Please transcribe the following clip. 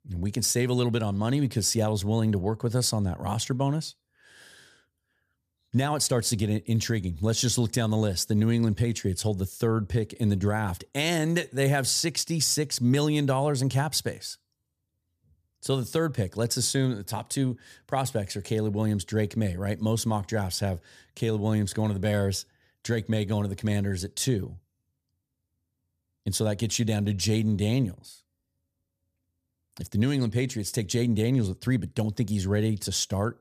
And we can save a little bit on money because Seattle's willing to work with us on that roster bonus. Now it starts to get intriguing. Let's just look down the list. The New England Patriots hold the third pick in the draft, and they have $66 million in cap space. So, the third pick, let's assume the top two prospects are Caleb Williams, Drake May, right? Most mock drafts have Caleb Williams going to the Bears, Drake May going to the Commanders at two. And so that gets you down to Jaden Daniels. If the New England Patriots take Jaden Daniels at three, but don't think he's ready to start